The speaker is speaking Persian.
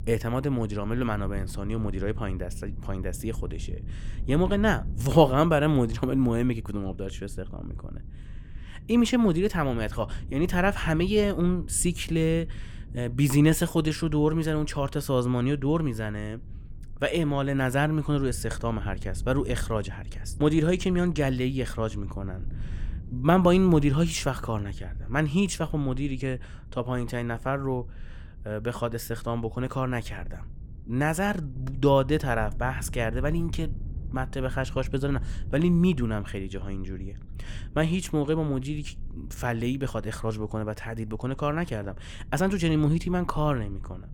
اعتماد مدیرامل و منابع انسانی و مدیرای پایین, دستی پایین دستی خودشه یه موقع نه واقعا برای مدیرامل مهمه که کدوم آبدارچی رو استخدام میکنه این میشه مدیر تمامیت خواه یعنی طرف همه اون سیکل بیزینس خودش رو دور میزنه اون چارت سازمانی رو دور میزنه و اعمال نظر میکنه رو استخدام هر کس و رو اخراج هرکس. کس مدیرهایی که میان گله ای اخراج میکنن من با این مدیرها هیچ وقت کار نکردم من هیچ وقت با مدیری که تا پایین نفر رو به خاطر استخدام بکنه کار نکردم نظر داده طرف بحث کرده ولی اینکه مت به خشخاش بذاره نه ولی میدونم خیلی جاها اینجوریه من هیچ موقع با مدیری که فله ای بخواد اخراج بکنه و تهدید بکنه کار نکردم اصلا تو چنین محیطی من کار نمیکنم